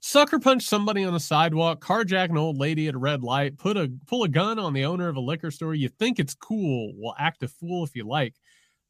sucker punch somebody on the sidewalk carjack an old lady at a red light put a pull a gun on the owner of a liquor store you think it's cool well act a fool if you like